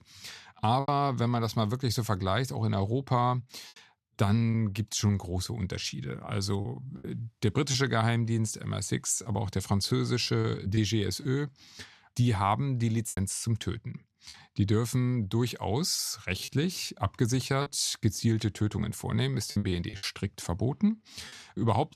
aber wenn man das mal wirklich so vergleicht auch in europa dann gibt es schon große Unterschiede. Also der britische Geheimdienst MR6, aber auch der französische DGSÖ, die haben die Lizenz zum Töten. Die dürfen durchaus rechtlich abgesichert gezielte Tötungen vornehmen, ist dem BND strikt verboten.